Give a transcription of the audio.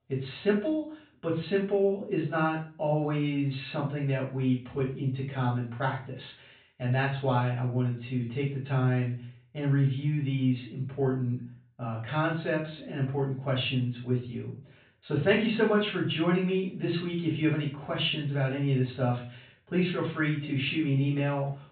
It's simple, but simple is not always something that we put into common practice. And that's why I wanted to take the time and review these important uh, concepts and important questions with you. So, thank you so much for joining me this week. If you have any questions about any of this stuff, please feel free to shoot me an email